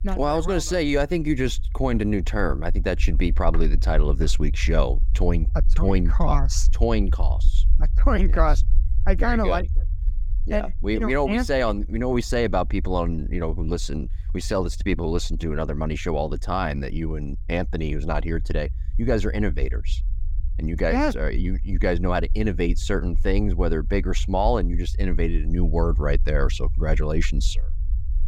Not well, I was going to say, you I think you just coined a new term. I think that should be probably the title of this week's show: Toyn cross po- Costs Toyn yes. Costs Toyn Costs. I kind of like it. Yeah, and, we you know we, know what Anthony, we say on you know what we say about people on you know who listen. We sell this to people who listen to another money show all the time. That you and Anthony, who's not here today, you guys are innovators, and you guys yeah. are, you you guys know how to innovate certain things, whether big or small. And you just innovated a new word right there. So congratulations, sir.